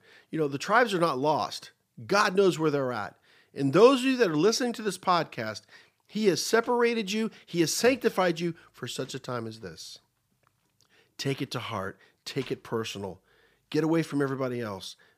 You know, the tribes are not lost. God knows where they're at. And those of you that are listening to this podcast, he has separated you, he has sanctified you for such a time as this. Take it to heart, take it personal, get away from everybody else.